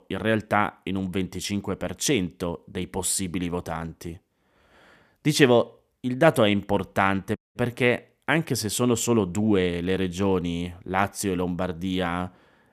in realtà in un 25% dei possibili votanti. Dicevo. Il dato è importante perché anche se sono solo due le regioni, Lazio e Lombardia,